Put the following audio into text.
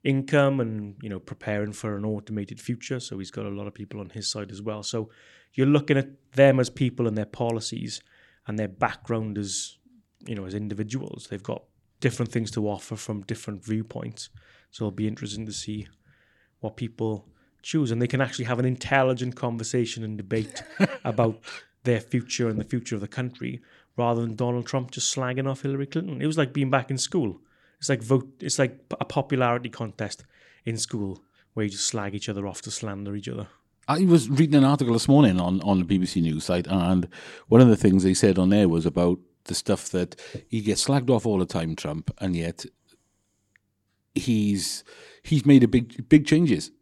income and you know preparing for an automated future. So he's got a lot of people on his side as well. So you're looking at them as people and their policies and their background as you know as individuals. They've got different things to offer from different viewpoints. So it'll be interesting to see what people choose. And they can actually have an intelligent conversation and debate about their future and the future of the country rather than Donald Trump just slagging off Hillary Clinton. It was like being back in school it's like vote it's like a popularity contest in school where you just slag each other off to slander each other i was reading an article this morning on on the bbc news site and one of the things they said on there was about the stuff that he gets slagged off all the time trump and yet he's he's made a big big changes